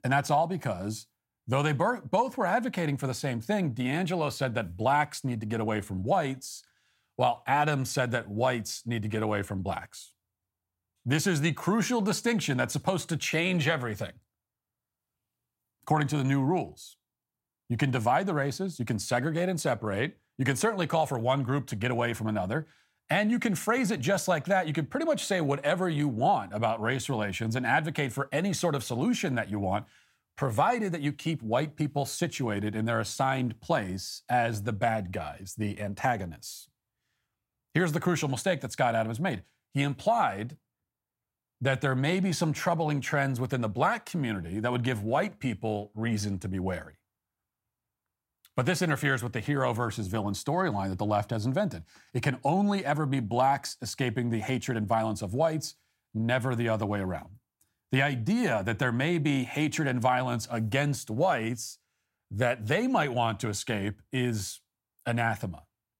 And that's all because, though they both were advocating for the same thing, D'Angelo said that blacks need to get away from whites, while Adams said that whites need to get away from blacks. This is the crucial distinction that's supposed to change everything according to the new rules. You can divide the races, you can segregate and separate, you can certainly call for one group to get away from another. And you can phrase it just like that. You can pretty much say whatever you want about race relations and advocate for any sort of solution that you want, provided that you keep white people situated in their assigned place as the bad guys, the antagonists. Here's the crucial mistake that Scott Adams made. He implied that there may be some troubling trends within the black community that would give white people reason to be wary. But this interferes with the hero versus villain storyline that the left has invented. It can only ever be blacks escaping the hatred and violence of whites, never the other way around. The idea that there may be hatred and violence against whites that they might want to escape is anathema,